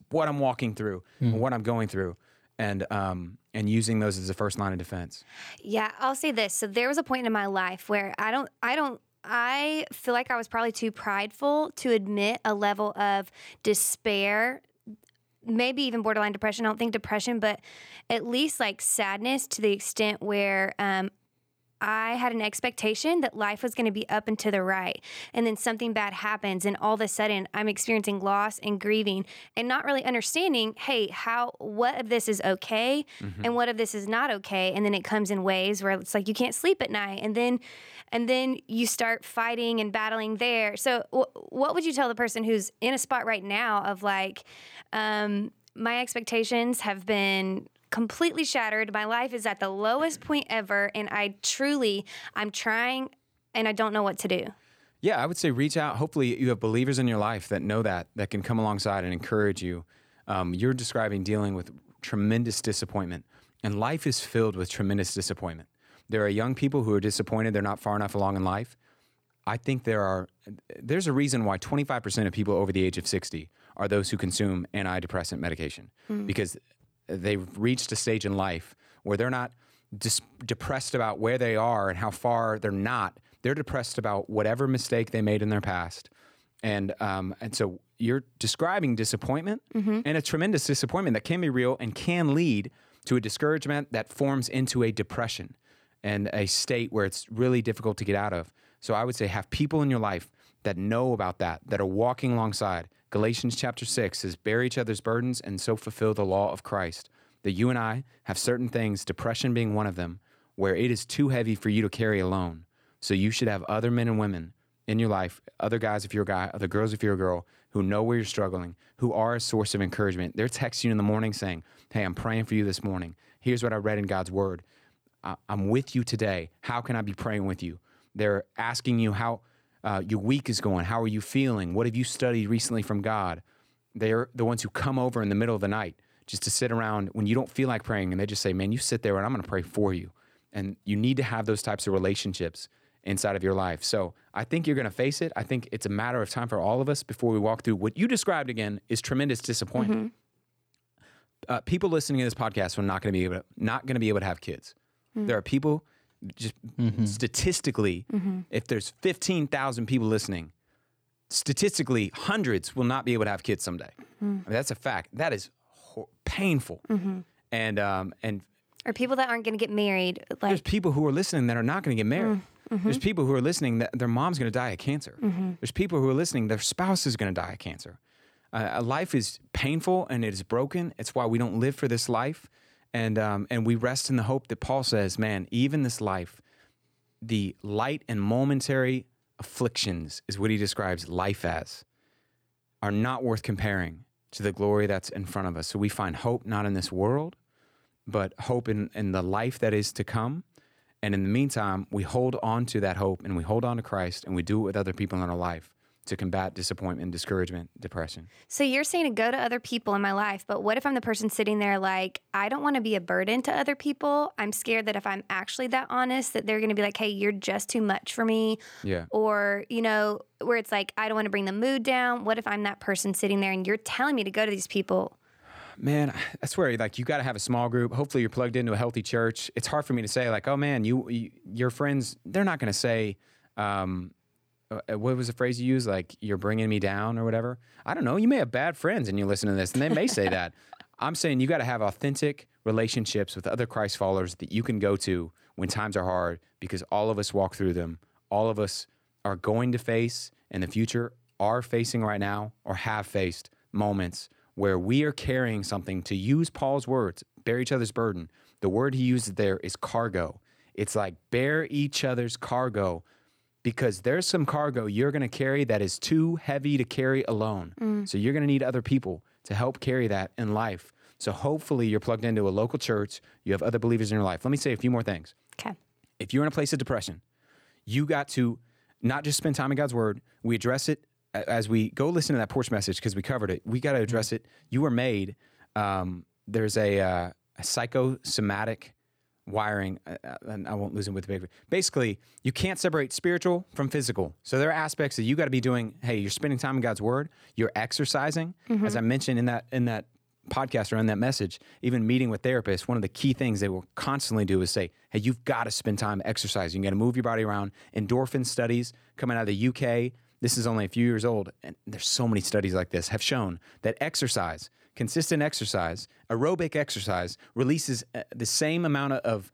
what I'm walking through mm. and what I'm going through and um and using those as a first line of defense. Yeah, I'll say this. So there was a point in my life where I don't I don't I feel like I was probably too prideful to admit a level of despair, maybe even borderline depression, I don't think depression, but at least like sadness to the extent where um I had an expectation that life was going to be up and to the right, and then something bad happens, and all of a sudden I'm experiencing loss and grieving, and not really understanding, hey, how, what of this is okay, mm-hmm. and what of this is not okay, and then it comes in ways where it's like you can't sleep at night, and then, and then you start fighting and battling there. So, what would you tell the person who's in a spot right now of like, um, my expectations have been completely shattered my life is at the lowest point ever and i truly i'm trying and i don't know what to do yeah i would say reach out hopefully you have believers in your life that know that that can come alongside and encourage you um, you're describing dealing with tremendous disappointment and life is filled with tremendous disappointment there are young people who are disappointed they're not far enough along in life i think there are there's a reason why 25% of people over the age of 60 are those who consume antidepressant medication mm-hmm. because they've reached a stage in life where they're not dis- depressed about where they are and how far they're not they're depressed about whatever mistake they made in their past and, um, and so you're describing disappointment mm-hmm. and a tremendous disappointment that can be real and can lead to a discouragement that forms into a depression and a state where it's really difficult to get out of so i would say have people in your life that know about that that are walking alongside Galatians chapter 6 says, Bear each other's burdens and so fulfill the law of Christ. That you and I have certain things, depression being one of them, where it is too heavy for you to carry alone. So you should have other men and women in your life, other guys if you're a guy, other girls if you're a girl, who know where you're struggling, who are a source of encouragement. They're texting you in the morning saying, Hey, I'm praying for you this morning. Here's what I read in God's word. I'm with you today. How can I be praying with you? They're asking you, How? Uh, your week is going. How are you feeling? What have you studied recently from God? They're the ones who come over in the middle of the night just to sit around when you don 't feel like praying and they just say, "Man, you sit there and i 'm going to pray for you and you need to have those types of relationships inside of your life. So I think you 're going to face it. I think it 's a matter of time for all of us before we walk through what you described again is tremendous disappointment. Mm-hmm. Uh, people listening to this podcast are not going to be not going to be able to have kids. Mm-hmm. There are people just mm-hmm. statistically mm-hmm. if there's 15,000 people listening statistically hundreds will not be able to have kids someday mm. I mean, that's a fact that is horrible, painful mm-hmm. and um and are people that aren't going to get married like, there's people who are listening that are not going to get married mm-hmm. there's people who are listening that their mom's going to die of cancer mm-hmm. there's people who are listening that their spouse is going to die of cancer uh, a life is painful and it is broken it's why we don't live for this life and, um, and we rest in the hope that Paul says, man, even this life, the light and momentary afflictions is what he describes life as, are not worth comparing to the glory that's in front of us. So we find hope, not in this world, but hope in, in the life that is to come. And in the meantime, we hold on to that hope and we hold on to Christ and we do it with other people in our life. To combat disappointment, discouragement, depression. So you're saying to go to other people in my life, but what if I'm the person sitting there, like I don't want to be a burden to other people? I'm scared that if I'm actually that honest, that they're going to be like, "Hey, you're just too much for me." Yeah. Or you know, where it's like I don't want to bring the mood down. What if I'm that person sitting there and you're telling me to go to these people? Man, I swear, like you got to have a small group. Hopefully, you're plugged into a healthy church. It's hard for me to say, like, oh man, you, you your friends, they're not going to say. Um, what was the phrase you use, like you're bringing me down or whatever? I don't know. You may have bad friends and you listen to this, and they may say that. I'm saying you got to have authentic relationships with other Christ followers that you can go to when times are hard because all of us walk through them. All of us are going to face in the future are facing right now or have faced moments where we are carrying something to use Paul's words, bear each other's burden. The word he uses there is cargo. It's like bear each other's cargo. Because there's some cargo you're gonna carry that is too heavy to carry alone, mm. so you're gonna need other people to help carry that in life. So hopefully you're plugged into a local church, you have other believers in your life. Let me say a few more things. Okay. If you're in a place of depression, you got to not just spend time in God's Word. We address it as we go. Listen to that porch message because we covered it. We got to address it. You were made. Um, there's a, uh, a psychosomatic wiring and I won't lose him with the baby. Basically, you can't separate spiritual from physical. So there are aspects that you got to be doing, hey, you're spending time in God's word, you're exercising. Mm-hmm. As I mentioned in that in that podcast or in that message, even meeting with therapists, one of the key things they will constantly do is say, hey, you've got to spend time exercising, you got to move your body around. Endorphin studies coming out of the UK this is only a few years old and there's so many studies like this have shown that exercise consistent exercise aerobic exercise releases the same amount of